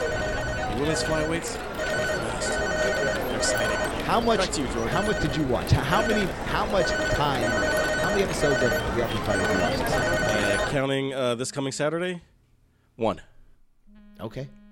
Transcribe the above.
The women's flyweights, they're fast, they're exciting. How much, Back to you Jordan? How much did you watch? How many? how much time? How many episodes of The Ultimate Fighter did you watch this season? Uh, counting uh, this coming Saturday? One. Okay.